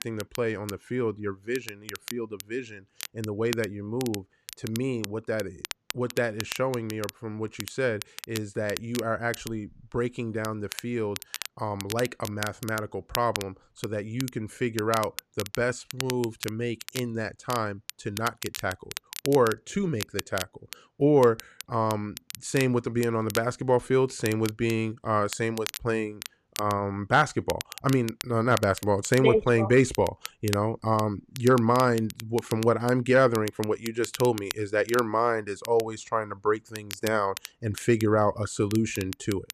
the play on the field, your vision, your field of vision, and the way that you move, to me, what that is. What that is showing me, or from what you said, is that you are actually breaking down the field um, like a mathematical problem, so that you can figure out the best move to make in that time to not get tackled, or to make the tackle, or um, same with the being on the basketball field, same with being, uh, same with playing um basketball. I mean, no not basketball, same baseball. with playing baseball, you know. Um your mind from what I'm gathering from what you just told me is that your mind is always trying to break things down and figure out a solution to it.